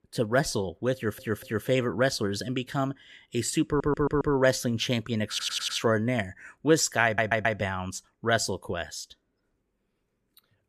to wrestle with your favorite wrestlers and become a super wrestling champion extraordinaire with Skybounds WrestleQuest.